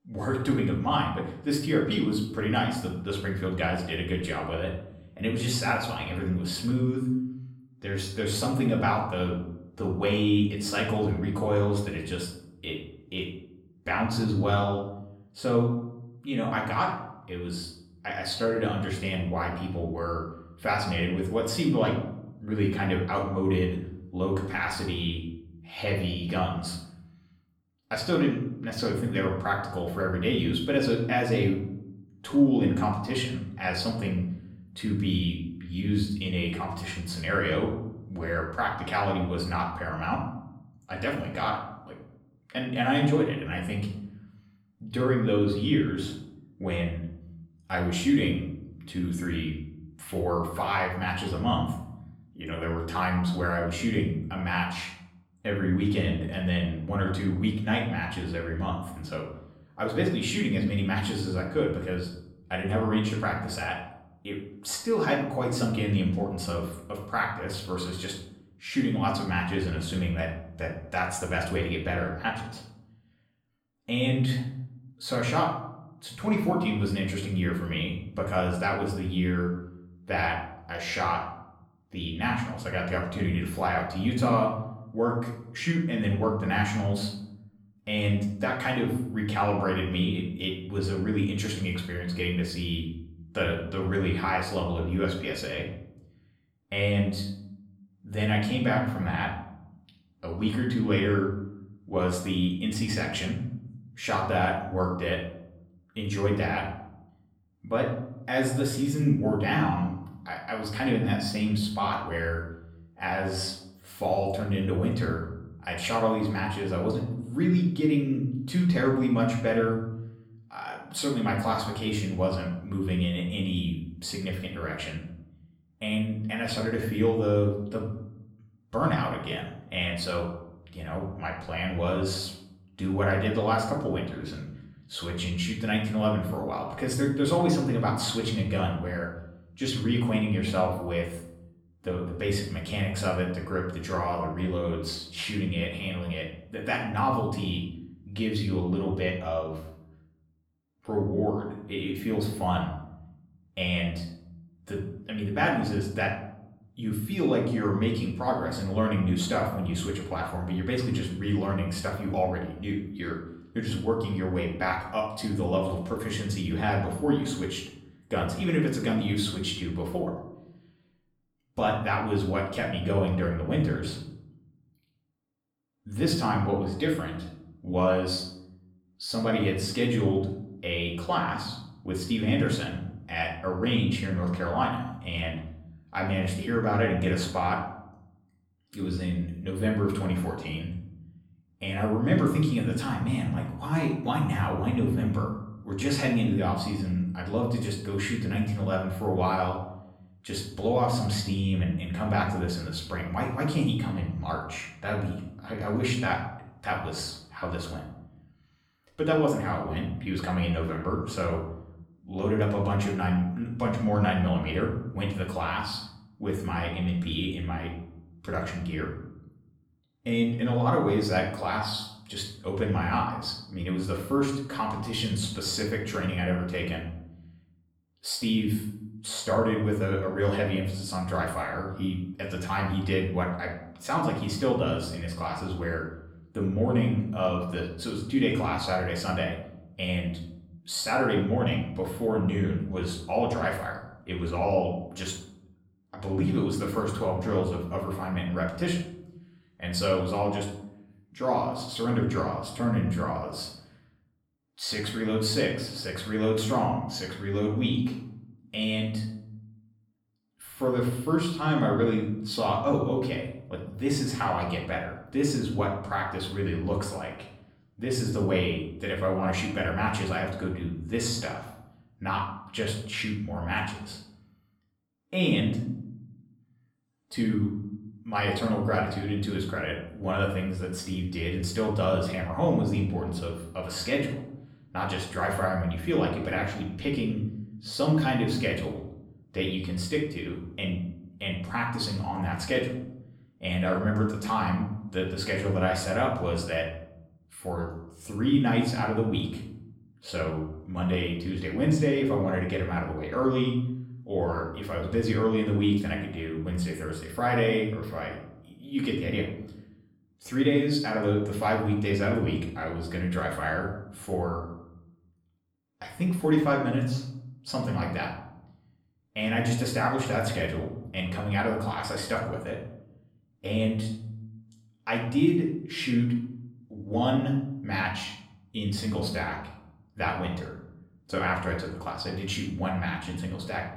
work doing of mine but this TRP was pretty nice the, the Springfield guys did a good job with it and it was just satisfying everything was smooth there's there's something about the the way it cycles and recoils that it just it it bounces well so you know i got it it was i started to understand why people were fascinated with what seemed like really kind of outmoded low capacity heavy guns i still didn't necessarily think they were practical for everyday use but as a as a tool in competition as something to be used in a competition scenario where practicality was not paramount i definitely got it like and and i enjoyed it and i think during those years when I was shooting two, three, four, five matches a month, you know, there were times where I was shooting a match every weekend and then one or two weeknight matches every month. And so I was basically shooting as many matches as I could because I didn't have a range to practice at. It still hadn't quite sunk in the importance of, of practice versus just shooting lots of matches and assuming that, that that's the best way to get better at matches. And so i shot so 2014 was an interesting year for me because that was the year that i shot the nationals i got the opportunity to fly out to utah work shoot and then work the nationals and that kind of recalibrated me it, it was a really interesting experience getting to see the the really highest level of uspsa and then i came back from that a week or two later was the nc section shot that worked it enjoyed that but as the season wore down I, I was kind of in that same spot where as fall turned into winter i'd shot all these matches i wasn't really getting too terribly much better uh, certainly my classification wasn't moving in any significant direction and and i started to feel the the burnout again and so you know my plan was do what I did the last couple winters and switch and shoot the 1911 for a while because there, there's always something about switching a gun where just reacquainting yourself with the the basic mechanics of it, the grip, the draw, the reloads, shooting it, handling it that that novelty gives you a little bit of reward. It, it feels fun, and the I mean the bad news is that. You feel like you're making progress and learning new stuff when you switch a platform, but you're basically just relearning stuff you already knew. You're you're just working your way back up to the level of proficiency you had before you switched guns, even if it's a gun that you've switched to before. But that was what kept me going during the winters. This time, what was different was somebody had scheduled a class with Steve Anderson at a range here in North Carolina, and I managed to hear about it and get a spot. It was in November of 2014, and I remember thinking at the time, "Man, like, why, why now? Why November? We're just heading into the off season. I'd love to just go shoot the 1911 for a while, just blow off some steam, and and come back to this in the spring. Why, why can't he come in March? That'd be. I, I wish that that was how this went, but that wasn't how it went. He was coming in November, so. Loaded up a bunch of nine bunch more nine millimeter, went to the class with my MP in my production gear. And in a lot of ways, that class just opened my eyes. I mean, it was the first competition-specific training I'd ever taken. Steve started with a, a real heavy emphasis on dry fire. He at the time he did what I sounds like he still does in his classes, where the morning of the so it was a two-day class, Saturday, Sunday, and Saturday morning before noon was all dry fire. It was all just I believe it was the first twelve drills of, of refinement and repetition. And so it was all just draws, surrender draws, turn-in draws, six reload six, six reload strong, six reload weak. And for the first time I really saw, oh, okay, like this is how I get better. This is what practice really looks like. This is the way that if I want to shoot better matches, I have to go do this stuff, not just shoot more matches. And to my eternal gratitude and to his credit, one of the things that Steve did and still does hammer home was the importance of, of a schedule. Not just dry firing when you feel like it, but actually picking some kind of schedule that you can stick to and and practicing on that schedule. And I remember at the time, the, the schedule that I set up was that for three nights out of the week so monday tuesday wednesday if i wanted to get him out of the way early or if i was busy early in the week then i could do wednesday thursday friday or if i you get the idea three days out of the, the five weekdays out of the week i was going to dry fire for i think 45 minutes something like that and i just established that schedule and coming out of the class i stuck with it and i did shoot one match in single stack that winter. So, after I took the class, I did shoot one match in single stack.